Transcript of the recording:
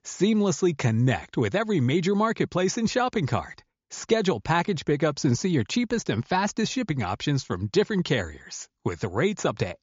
Seamlessly connect with every major marketplace and shopping cart. Schedule package pickups and see your cheapest and fastest shipping options from different carriers. With rates up to